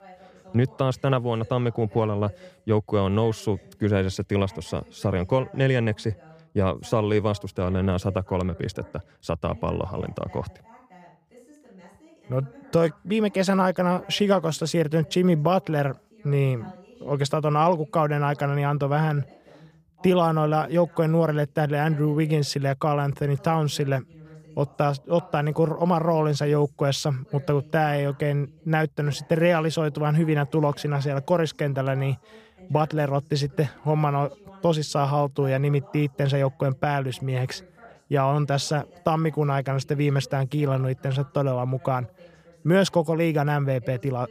Nyt taas tänä vuonna tammikuun puolella joukkue on noussut kyseisessä tilastossa sarjan neljänneksi ja sallii vastustajalle enää 103 pistettä 100 pallohallintaa kohti. No toi viime kesän aikana Chicagosta siirtynyt Jimmy Butler – niin oikeastaan tuon alkukauden aikana niin antoi vähän tilaa noilla joukkojen nuorille Andrew Wigginsille ja Carl Anthony Townsille ottaa, ottaa niin kuin oman roolinsa joukkueessa, mutta kun tämä ei oikein näyttänyt sitten realisoituvan hyvinä tuloksina siellä koriskentällä, niin Butler otti sitten homman on tosissaan haltuun ja nimitti itsensä joukkojen päällysmieheksi. Ja on tässä tammikuun aikana sitten viimeistään kiilannut itsensä todella mukaan myös koko liigan